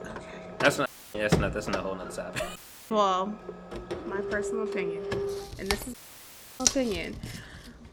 Okay. That's mean, that's not that's not a whole nother topic. of all, my personal opinion. And this is personal opinion.